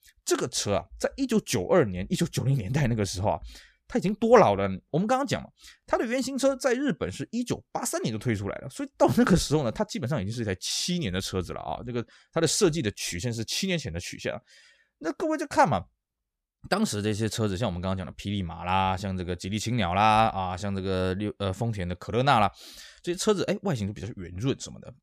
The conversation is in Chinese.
？这个车啊，在一九九二年、一九九零年代那个时候啊，它已经多老了。我们刚刚讲嘛，它的原型车在日本是一九八三年就推出来了，所以到那个时候呢，它基本上已经是一台七年的车子了啊。这个它的设计的曲线是七年前的曲线，那各位就看嘛。当时这些车子，像我们刚刚讲的霹雳马啦，像这个吉利青鸟啦，啊，像这个六呃丰田的可乐娜啦，这些车子哎外形就比较圆润什么的